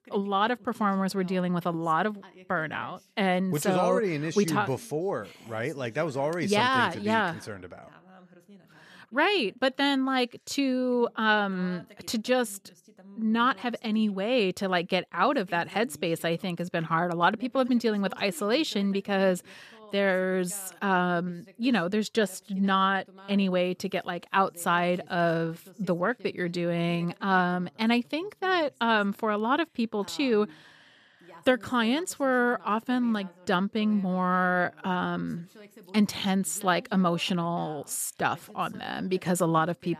a lot of performers were dealing with a lot of burnout and which was so already an issue talk- before right like that was already yeah, something to be yeah. concerned about right but then like to um to just not have any way to like get out of that headspace i think has been hard a lot of people have been dealing with isolation because there's um you know there's just not any way to get like outside of the work that you're doing um and i think that um for a lot of people too their clients were often like dumping more um, intense, like emotional stuff on them because a lot of